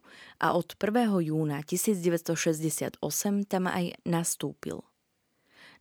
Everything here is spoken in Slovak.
a od 1. júna 1968 tam aj nastúpil.